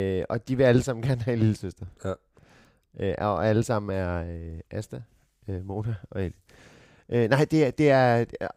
og de vil alle sammen gerne have en lille søster. Ja. Øh, og alle sammen er øh, Asta, øh, Mona og Elie. Øh, nej, det er, det, er, det